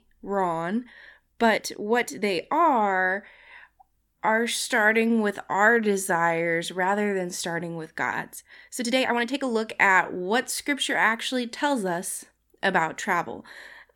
wrong, but what they are, are starting with our desires rather than starting with God's. So today I want to take a look at what scripture actually tells us about travel